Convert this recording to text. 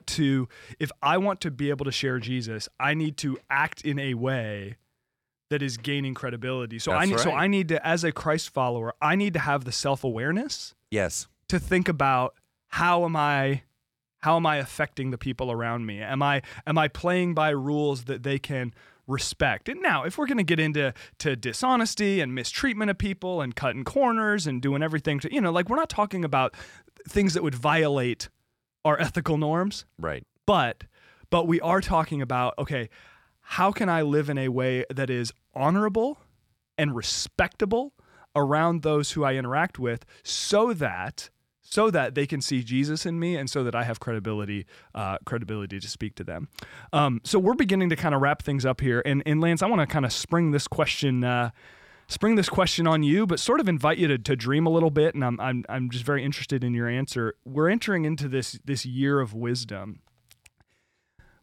To if I want to be able to share Jesus, I need to act in a way that is gaining credibility. So That's I need right. so I need to as a Christ follower, I need to have the self-awareness? Yes. To think about how am I how am I affecting the people around me? Am I am I playing by rules that they can respect? And now, if we're going to get into to dishonesty and mistreatment of people and cutting corners and doing everything to, you know, like we're not talking about things that would violate our ethical norms? Right. But but we are talking about okay, how can I live in a way that is honorable and respectable around those who I interact with so that so that they can see Jesus in me and so that I have credibility uh, credibility to speak to them um, so we're beginning to kind of wrap things up here and, and Lance I want to kind of spring this question uh, spring this question on you but sort of invite you to, to dream a little bit and I'm, I'm, I'm just very interested in your answer we're entering into this this year of wisdom